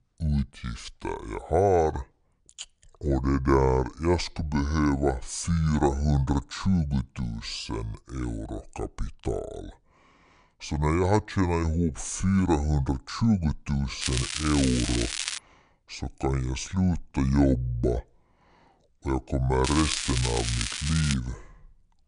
utgifter jag har. Och det är där jag skulle behöva 420 000 euro kapital. Så när jag har tjänat ihop 420 000 euro så kan jag sluta jobba och jag kommer resten av mitt liv